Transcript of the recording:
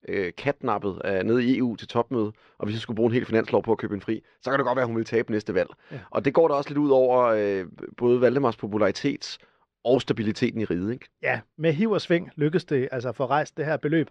Øh, katnappet ned i EU til topmøde, og hvis hun skulle bruge en hel finanslov på at købe en fri, så kan det godt være, at hun vil tabe næste valg. Ja. Og det går da også lidt ud over øh, både Valdemars popularitet og stabiliteten i ridding. Ja, med hiv og sving lykkedes det altså at få rejst det her beløb,